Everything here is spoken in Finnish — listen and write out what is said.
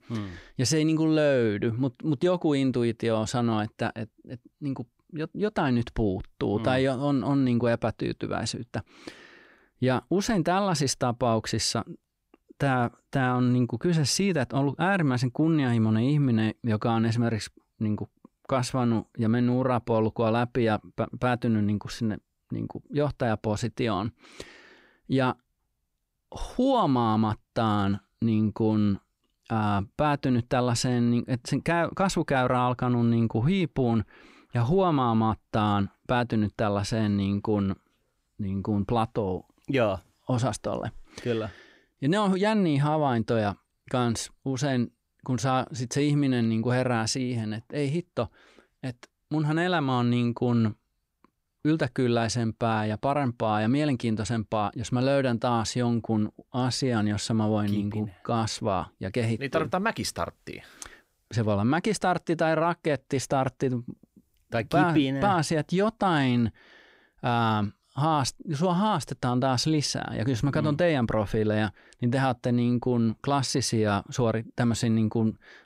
Ja se ei niin kuin löydy, mutta, mutta joku intuitio sanoo, että, että, että niin kuin jotain nyt puuttuu hmm. tai on, on niin kuin epätyytyväisyyttä. Ja usein tällaisissa tapauksissa tämä, tämä on niin kuin kyse siitä, että on ollut äärimmäisen kunnianhimoinen ihminen, joka on esimerkiksi niin kuin kasvanut ja mennyt urapolkua läpi ja pä- päätynyt niin kuin sinne. Niin kuin johtajapositioon, ja huomaamattaan niin kuin, ää, päätynyt tällaiseen, niin, että sen kasvukäyrä on alkanut niin kuin hiipuun, ja huomaamattaan päätynyt tällaiseen niin kuin, niin kuin plateau-osastolle. Ja, kyllä. Ja ne on jänni havaintoja myös usein, kun sitten se ihminen niin kuin herää siihen, että ei hitto, että munhan elämä on niin kuin, yltäkylläisempää ja parempaa ja mielenkiintoisempaa, jos mä löydän taas jonkun asian, jossa mä voin niin kasvaa ja kehittyä. Niin tarvitaan mäkistartti. Se voi olla mäkistartti tai rakettistartti. Tai kipine. Pää, pääsiet, jotain... Ää, Haast, sua haastetaan taas lisää. Ja jos mä katson hmm. teidän profiileja, niin te niin kuin klassisia suori niin kuin,